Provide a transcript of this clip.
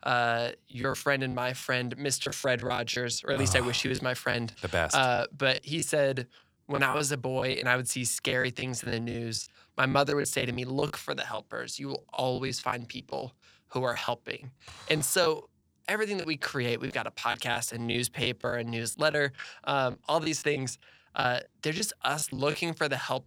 your friend and my friend, Mr. Fred Rogers, or at least oh, I wish he was my friend. The best. Uh, but he said, When I was a boy and I would see scary things in the news, my mother would say to me, Look for the helpers. You will always find people who are helping. And so everything that we create, we've got a podcast, a newspaper, a newsletter, um, all these things. Uh they're just us looking for the